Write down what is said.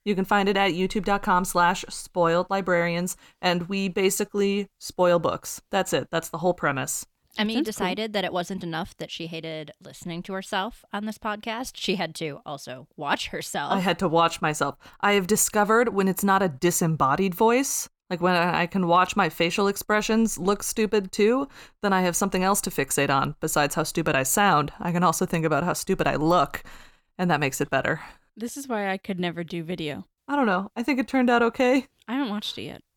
You can find it at YouTube.com/slash/SpoiledLibrarians, and we basically spoil books. That's it. That's the whole premise i mean decided cool. that it wasn't enough that she hated listening to herself on this podcast she had to also watch herself i had to watch myself i have discovered when it's not a disembodied voice like when i can watch my facial expressions look stupid too then i have something else to fixate on besides how stupid i sound i can also think about how stupid i look and that makes it better this is why i could never do video i don't know i think it turned out okay i haven't watched it yet